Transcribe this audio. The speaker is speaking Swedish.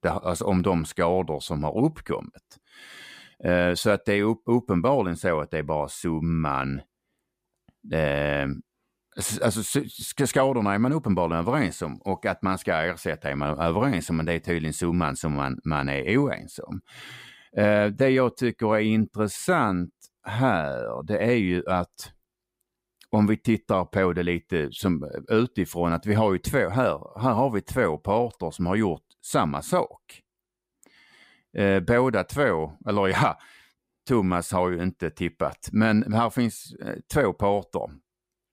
det, alltså om de skador som har uppkommit. Eh, så att det är uppenbarligen så att det är bara summan eh, Alltså skadorna är man uppenbarligen överens om och att man ska ersätta är man överens om men det är tydligen som man som man är oense om. Det jag tycker är intressant här det är ju att om vi tittar på det lite som utifrån att vi har ju två här. Här har vi två parter som har gjort samma sak. Båda två eller ja, Thomas har ju inte tippat men här finns två parter